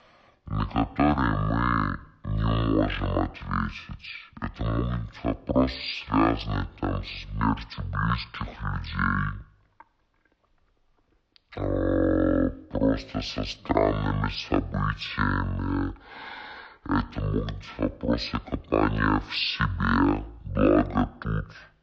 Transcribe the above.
на которые мы не можем ответить. Это могут быть вопросы, связанные там со смертью близких людей просто со странными событиями. Это могут быть вопросы копания в себе. Благо тут э,